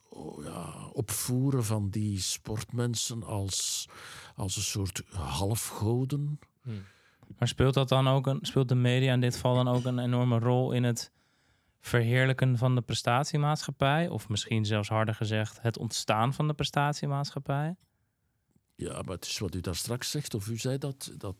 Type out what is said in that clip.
oh ja, opvoeren van die sportmensen als, als een soort halfgoden. Hmm. Maar speelt, dat dan ook een, speelt de media in dit geval ja. dan ook een enorme rol in het verheerlijken van de prestatiemaatschappij? Of misschien zelfs harder gezegd, het ontstaan van de prestatiemaatschappij? Ja, maar het is wat u daar straks zegt, of u zei dat,